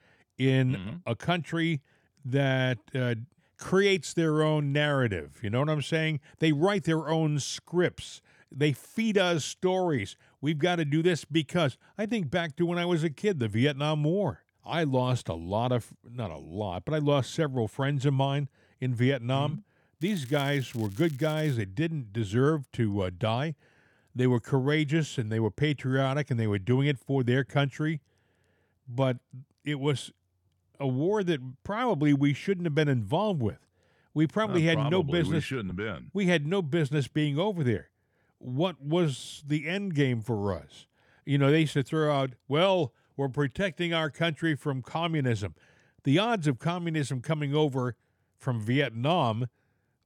in mm-hmm. a country that. Uh, Creates their own narrative. You know what I'm saying? They write their own scripts. They feed us stories. We've got to do this because I think back to when I was a kid, the Vietnam War. I lost a lot of, not a lot, but I lost several friends of mine in Vietnam. Mm-hmm. These guys were good guys. They didn't deserve to uh, die. They were courageous and they were patriotic and they were doing it for their country. But it was. A war that probably we shouldn't have been involved with. We probably Not had probably, no business. We shouldn't have been. We had no business being over there. What was the end game for us? You know, they used to throw out, well, we're protecting our country from communism. The odds of communism coming over from Vietnam